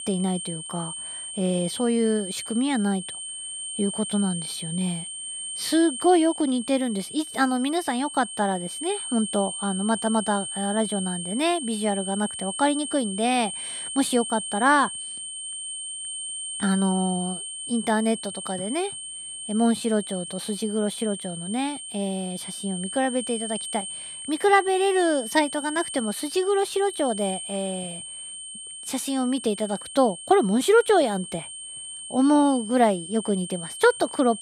ていないというか、えー、そういう仕組みはないということなんですよね。すっごいよく似てるんですいあの皆さんよかったらですね本当あのまたまたラジオなんでねビジュアルがなくて分かりにくいんでもしよかったらあのインターネットとかでねモンシロウとスジグロチョウのね、えー、写真を見比べていただきたい見比べれるサイトがなくてもスジグロチョウで、えー、写真を見ていただくとこれモンシロチョウやんって思うぐらいよく似てますちょっと黒